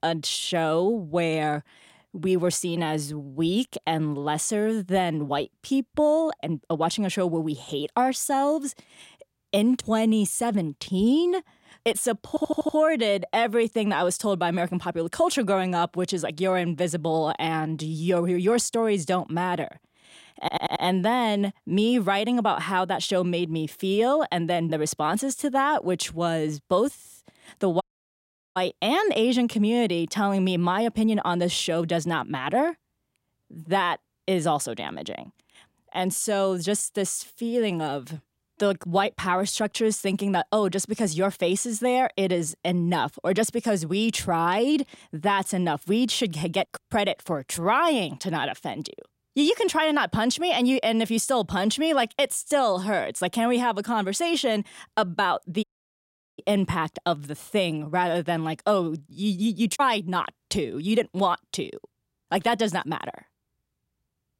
a show where we were seen as weak and lesser than white people, and watching a show where we hate ourselves in 2017. It supported everything that I was told by American popular culture growing up, which is like, you're invisible and your, your stories don't matter. And then me writing about how that show made me feel, and then the responses to that, which was both the white and Asian community telling me my opinion on this show does not matter, that is also damaging. And so just this feeling of, the white power structures thinking that oh just because your face is there it is enough or just because we tried that's enough we should get credit for trying to not offend you you can try to not punch me and you and if you still punch me like it still hurts like can we have a conversation about the impact of the thing rather than like oh you you, you tried not to you didn't want to like that does not matter